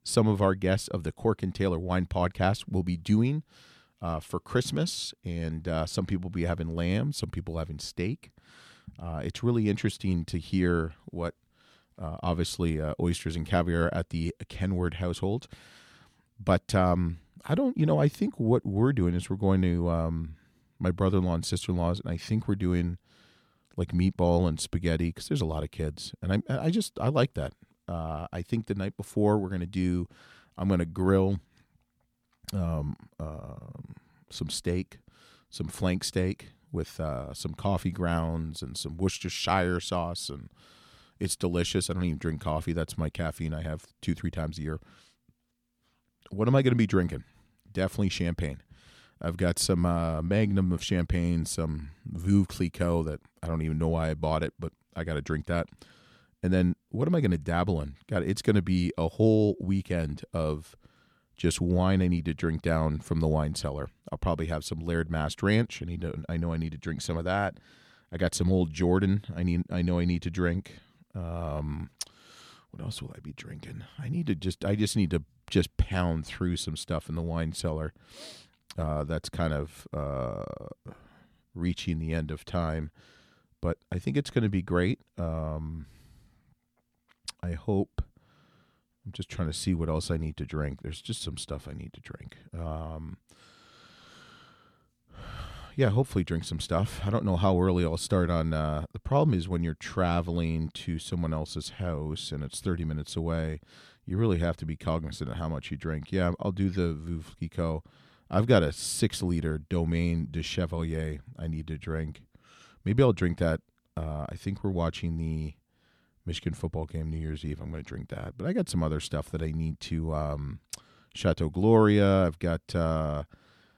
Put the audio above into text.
some of our guests of the Cork and Taylor Wine Podcast will be doing, uh, for Christmas. And, uh, some people will be having lamb, some people having steak. Uh, it's really interesting to hear what, uh, obviously, uh, oysters and caviar at the Kenward household, but, um, I don't, you know, I think what we're doing is we're going to um, my brother in law and sister in law's, and I think we're doing like meatball and spaghetti because there's a lot of kids. And I I just, I like that. Uh, I think the night before we're going to do, I'm going to grill um, uh, some steak, some flank steak with uh, some coffee grounds and some Worcestershire sauce. And it's delicious. I don't even drink coffee. That's my caffeine I have two, three times a year. What am I going to be drinking? definitely champagne I've got some uh, magnum of champagne some Veuve Clicquot that I don't even know why I bought it but I gotta drink that and then what am I gonna dabble in got it's gonna be a whole weekend of just wine I need to drink down from the wine cellar I'll probably have some laird Mast ranch I need to, I know I need to drink some of that I got some old Jordan I need I know I need to drink um, what else will I be drinking I need to just I just need to just pound through some stuff in the wine cellar uh that's kind of uh reaching the end of time, but I think it's gonna be great um i hope I'm just trying to see what else I need to drink. There's just some stuff I need to drink um yeah, hopefully drink some stuff. I don't know how early I'll start on uh the problem is when you're travelling to someone else's house and it's thirty minutes away. You really have to be cognizant of how much you drink. Yeah, I'll do the Vuflico. I've got a six liter Domaine de Chevalier I need to drink. Maybe I'll drink that. Uh, I think we're watching the Michigan football game New Year's Eve. I'm going to drink that. But I got some other stuff that I need to. Um, Chateau Gloria. I've got uh, uh,